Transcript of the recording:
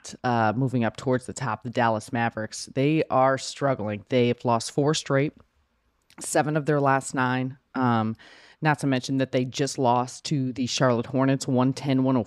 uh, moving up towards the top, the Dallas Mavericks. They are struggling. They have lost four straight, seven of their last nine. Um, not to mention that they just lost to the Charlotte Hornets 110